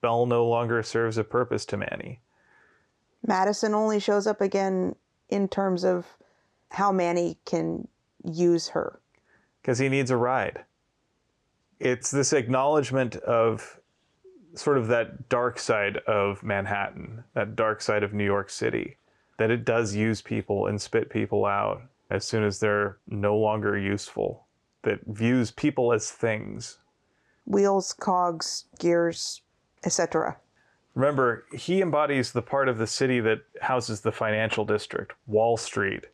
Belle no longer serves a purpose to Manny. Madison only shows up again in terms of how Manny can use her. Because he needs a ride. It's this acknowledgement of. Sort of that dark side of Manhattan, that dark side of New York City, that it does use people and spit people out as soon as they're no longer useful, that views people as things. Wheels, cogs, gears, etc. Remember, he embodies the part of the city that houses the financial district, Wall Street,